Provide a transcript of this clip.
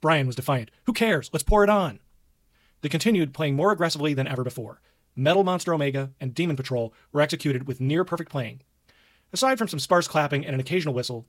Brian was defiant. Who cares? Let's pour it on. They continued playing more aggressively than ever before. Metal Monster Omega and Demon Patrol were executed with near perfect playing. Aside from some sparse clapping and an occasional whistle,